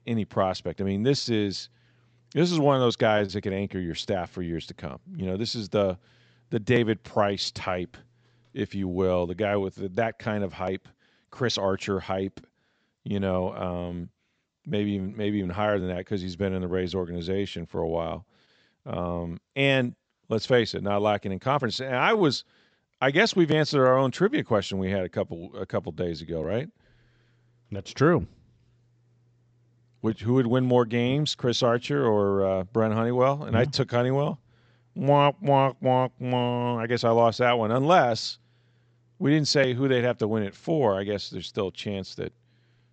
any prospect. I mean, this is, this is one of those guys that can anchor your staff for years to come. You know, this is the, the David Price type, if you will, the guy with the, that kind of hype, Chris Archer hype, you know, um, Maybe even, maybe even higher than that because he's been in the Rays organization for a while. Um, and let's face it, not lacking in confidence. And I was, I guess we've answered our own trivia question we had a couple, a couple days ago, right? That's true. Which, who would win more games, Chris Archer or uh, Brent Honeywell? And yeah. I took Honeywell. Womp, womp, womp, womp. I guess I lost that one, unless we didn't say who they'd have to win it for. I guess there's still a chance that